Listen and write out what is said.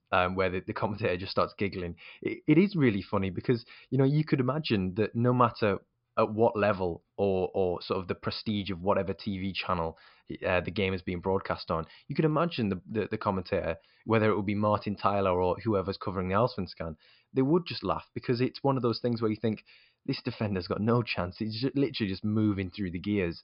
um, where the, the commentator just starts giggling, it, it is really funny because you know you could imagine that no matter at what level or or sort of the prestige of whatever TV channel. Uh, the game is being broadcast on. You could imagine the, the the commentator, whether it would be Martin Tyler or whoever's covering the Alsvin scan, they would just laugh because it's one of those things where you think this defender's got no chance. He's just, literally just moving through the gears